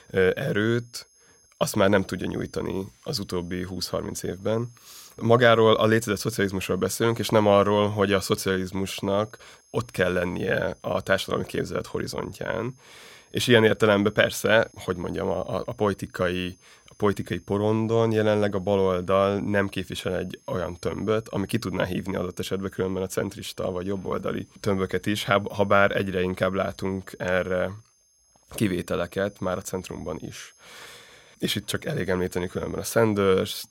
erőt, azt már nem tudja nyújtani az utóbbi 20-30 évben. Magáról a létezett szocializmusról beszélünk, és nem arról, hogy a szocializmusnak ott kell lennie a társadalmi képzelet horizontján. És ilyen értelemben persze, hogy mondjam, a, a politikai politikai porondon jelenleg a baloldal nem képvisel egy olyan tömböt, ami ki tudná hívni adott esetben különben a centrista vagy oldali tömböket is, ha, ha, bár egyre inkább látunk erre kivételeket már a centrumban is. És itt csak elég említeni különben a sanders